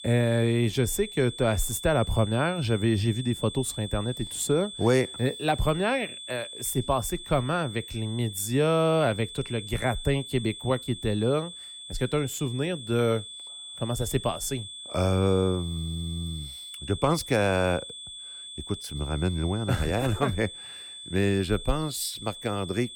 Euh, et je sais que tu as assisté à la première. J'avais, j'ai vu des photos sur Internet et tout ça. Oui. Euh, la première, c'est euh, passé comment avec les médias, avec tout le gratin québécois qui était là? Est-ce que tu as un souvenir de comment ça s'est passé? Euh, je pense que... Écoute, tu me ramènes loin en arrière. non, mais, mais je pense, Marc-André,